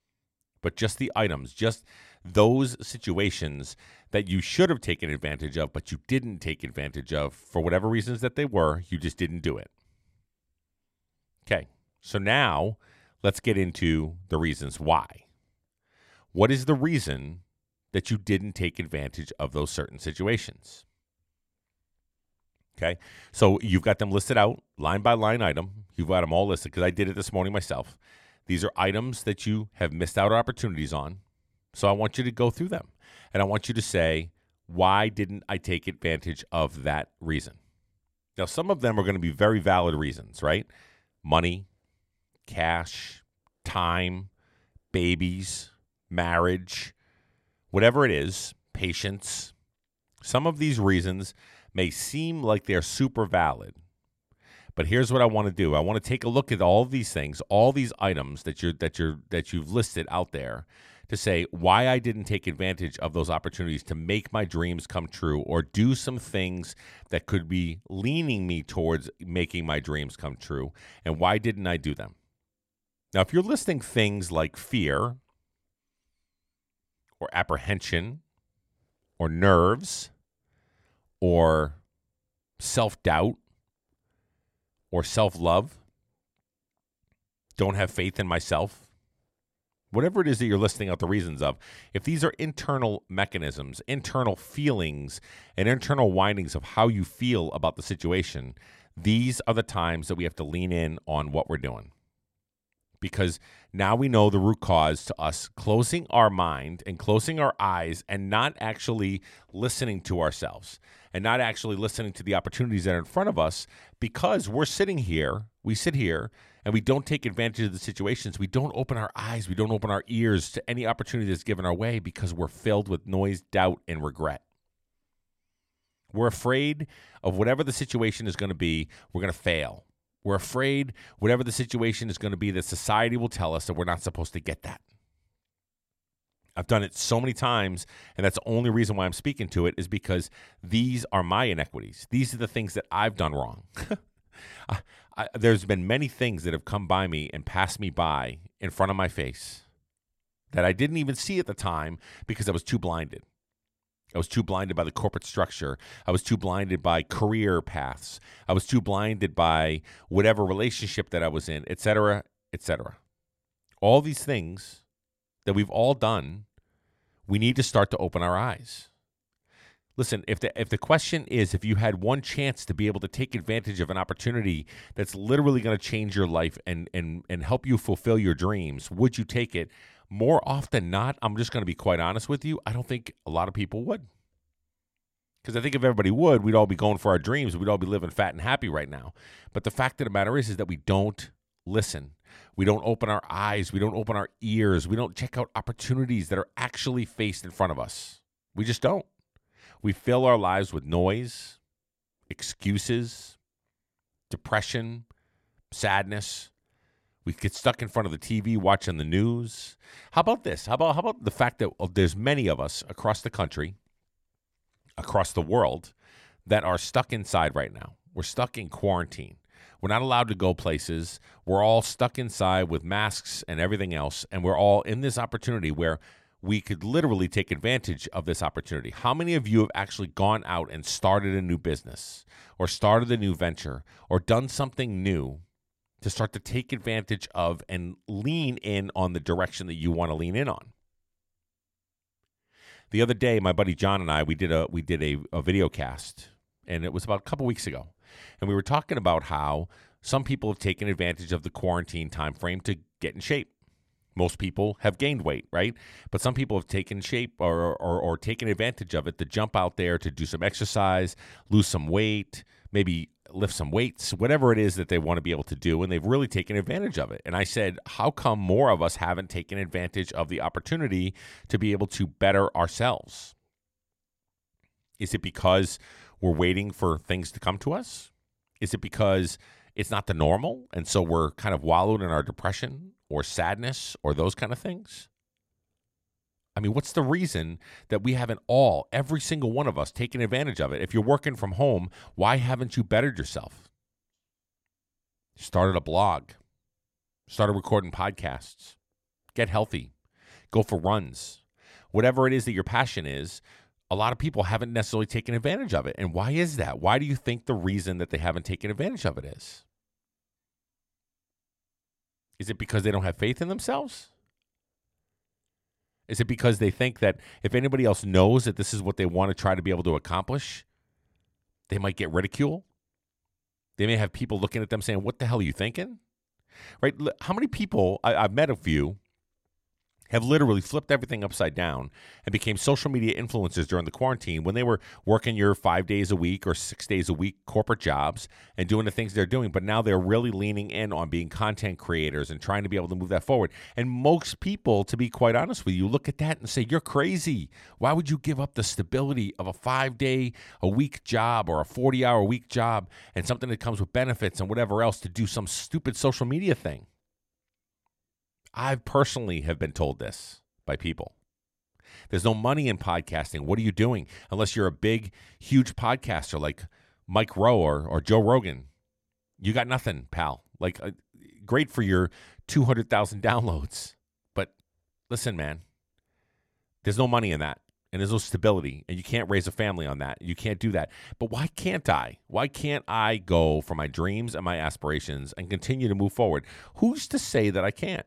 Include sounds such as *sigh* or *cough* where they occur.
but just the items, just those situations that you should have taken advantage of, but you didn't take advantage of for whatever reasons that they were, you just didn't do it. Okay. So now let's get into the reasons why. What is the reason that you didn't take advantage of those certain situations? Okay. So you've got them listed out line by line item. You've got them all listed because I did it this morning myself. These are items that you have missed out opportunities on. So I want you to go through them and I want you to say why didn't I take advantage of that reason? Now some of them are going to be very valid reasons, right? Money, cash, time, babies, marriage, whatever it is, patience. Some of these reasons may seem like they are super valid. But here's what I want to do. I want to take a look at all these things, all these items that you're that you're that you've listed out there to say why I didn't take advantage of those opportunities to make my dreams come true or do some things that could be leaning me towards making my dreams come true and why didn't I do them? Now if you're listing things like fear or apprehension or nerves or self-doubt or self love don't have faith in myself whatever it is that you're listing out the reasons of if these are internal mechanisms internal feelings and internal windings of how you feel about the situation these are the times that we have to lean in on what we're doing Because now we know the root cause to us closing our mind and closing our eyes and not actually listening to ourselves and not actually listening to the opportunities that are in front of us because we're sitting here, we sit here, and we don't take advantage of the situations. We don't open our eyes, we don't open our ears to any opportunity that's given our way because we're filled with noise, doubt, and regret. We're afraid of whatever the situation is going to be, we're going to fail. We're afraid, whatever the situation is going to be, that society will tell us that we're not supposed to get that. I've done it so many times, and that's the only reason why I'm speaking to it, is because these are my inequities. These are the things that I've done wrong. *laughs* I, I, there's been many things that have come by me and passed me by in front of my face that I didn't even see at the time because I was too blinded. I was too blinded by the corporate structure. I was too blinded by career paths. I was too blinded by whatever relationship that I was in, etc., cetera, etc. Cetera. All these things that we've all done, we need to start to open our eyes. Listen, if the if the question is, if you had one chance to be able to take advantage of an opportunity that's literally going to change your life and and and help you fulfill your dreams, would you take it? more often than not i'm just going to be quite honest with you i don't think a lot of people would because i think if everybody would we'd all be going for our dreams we'd all be living fat and happy right now but the fact of the matter is, is that we don't listen we don't open our eyes we don't open our ears we don't check out opportunities that are actually faced in front of us we just don't we fill our lives with noise excuses depression sadness we get stuck in front of the tv watching the news. how about this? How about, how about the fact that there's many of us across the country, across the world, that are stuck inside right now. we're stuck in quarantine. we're not allowed to go places. we're all stuck inside with masks and everything else. and we're all in this opportunity where we could literally take advantage of this opportunity. how many of you have actually gone out and started a new business? or started a new venture? or done something new? To start to take advantage of and lean in on the direction that you want to lean in on. The other day, my buddy John and I we did a we did a, a video cast, and it was about a couple weeks ago, and we were talking about how some people have taken advantage of the quarantine time frame to get in shape. Most people have gained weight, right? But some people have taken shape or or, or taken advantage of it to jump out there to do some exercise, lose some weight, maybe lift some weights whatever it is that they want to be able to do and they've really taken advantage of it and i said how come more of us haven't taken advantage of the opportunity to be able to better ourselves is it because we're waiting for things to come to us is it because it's not the normal and so we're kind of wallowed in our depression or sadness or those kind of things I mean, what's the reason that we haven't all, every single one of us, taken advantage of it? If you're working from home, why haven't you bettered yourself? Started a blog, started recording podcasts, get healthy, go for runs. Whatever it is that your passion is, a lot of people haven't necessarily taken advantage of it. And why is that? Why do you think the reason that they haven't taken advantage of it is? Is it because they don't have faith in themselves? Is it because they think that if anybody else knows that this is what they want to try to be able to accomplish, they might get ridicule? They may have people looking at them saying, What the hell are you thinking? Right? How many people, I, I've met a few. Have literally flipped everything upside down and became social media influencers during the quarantine when they were working your five days a week or six days a week corporate jobs and doing the things they're doing. But now they're really leaning in on being content creators and trying to be able to move that forward. And most people, to be quite honest with you, look at that and say, You're crazy. Why would you give up the stability of a five day a week job or a 40 hour week job and something that comes with benefits and whatever else to do some stupid social media thing? I personally have been told this by people. There's no money in podcasting. What are you doing? Unless you're a big, huge podcaster like Mike Rowe or, or Joe Rogan, you got nothing, pal. Like, uh, great for your 200,000 downloads. But listen, man, there's no money in that and there's no stability and you can't raise a family on that you can't do that but why can't i why can't i go for my dreams and my aspirations and continue to move forward who's to say that i can't